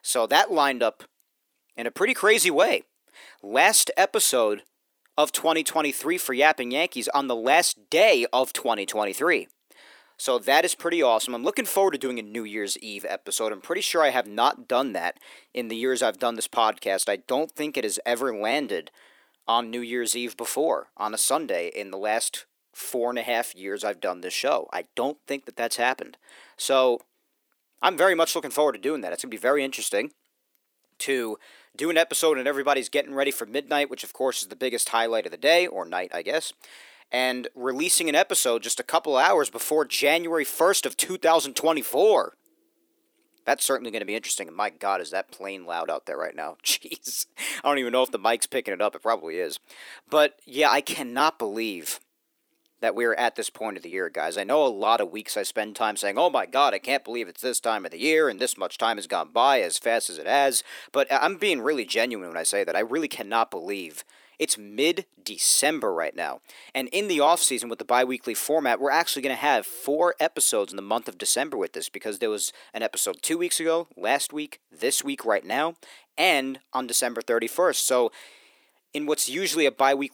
So, that lined up in a pretty crazy way. Last episode of 2023 for Yapping Yankees on the last day of 2023. So that is pretty awesome. I'm looking forward to doing a New Year's Eve episode. I'm pretty sure I have not done that in the years I've done this podcast. I don't think it has ever landed on New Year's Eve before on a Sunday in the last four and a half years I've done this show. I don't think that that's happened. So I'm very much looking forward to doing that. It's going to be very interesting to do an episode and everybody's getting ready for midnight which of course is the biggest highlight of the day or night i guess and releasing an episode just a couple hours before january 1st of 2024 that's certainly going to be interesting and my god is that plane loud out there right now jeez i don't even know if the mic's picking it up it probably is but yeah i cannot believe that we're at this point of the year guys i know a lot of weeks i spend time saying oh my god i can't believe it's this time of the year and this much time has gone by as fast as it has but i'm being really genuine when i say that i really cannot believe it's mid-december right now and in the off-season with the bi-weekly format we're actually going to have four episodes in the month of december with this because there was an episode two weeks ago last week this week right now and on december 31st so in what's usually a